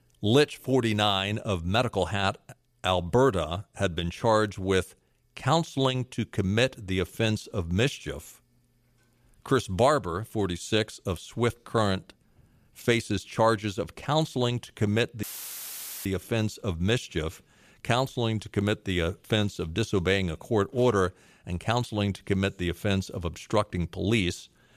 Litch, 49, of Medical Hat, Alberta, had been charged with counseling to commit the offense of mischief. Chris Barber, 46, of Swift Current faces charges of counseling to commit the offense of mischief, counseling to commit the offense of disobeying a court order, and counseling to commit the offense of obstructing police.